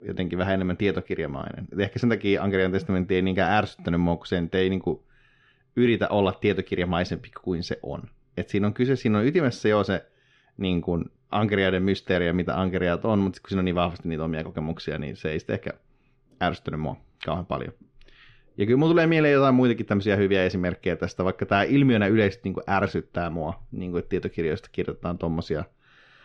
jotenkin vähän enemmän tietokirjamainen. Et ehkä sen takia Ankerian testamentti ei niinkään ärsyttänyt mua, kun sen, että ei niin kuin yritä olla tietokirjamaisempi kuin se on. Et siinä on kyse, siinä on ytimessä jo se niin kuin, Ankeriaiden mysteeriä, mitä ankeriaat on, mutta kun siinä on niin vahvasti niitä omia kokemuksia, niin se ei sitten ehkä ärsyttänyt mua kauhean paljon. Ja kyllä mulla tulee mieleen jotain muitakin tämmöisiä hyviä esimerkkejä tästä, vaikka tämä ilmiönä yleisesti niin ärsyttää mua, niin kuin tietokirjoista kirjoitetaan tuommoisia.